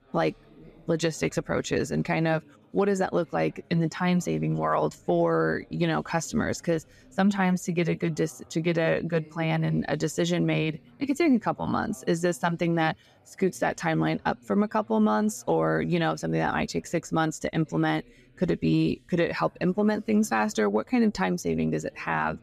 like logistics approaches and kind of what does that look like in the time saving world for you know customers cuz sometimes to get a good dis- to get a good plan and a decision made it can take a couple months is this something that scoots that timeline up from a couple months or you know something that might take 6 months to implement could it be could it help implement things faster what kind of time saving does it have